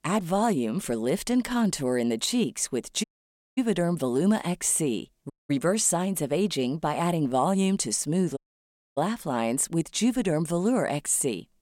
add volume for lift and contour in the cheeks with juvederm voluma xc reverse signs of aging by adding volume to smooth laugh lines with juvederm Volure xc